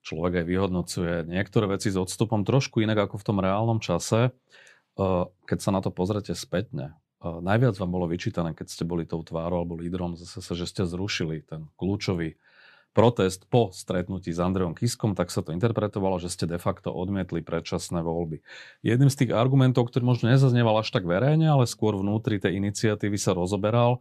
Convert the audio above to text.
človek aj vyhodnocuje niektoré veci s odstupom trošku inak ako v tom reálnom čase. Keď sa na to pozrete späťne, najviac vám bolo vyčítané, keď ste boli tou tvárou alebo lídrom, zase že ste zrušili ten kľúčový protest po stretnutí s Andrejom Kiskom, tak sa to interpretovalo, že ste de facto odmietli predčasné voľby. Jedným z tých argumentov, ktorý možno nezazneval až tak verejne, ale skôr vnútri tej iniciatívy sa rozoberal,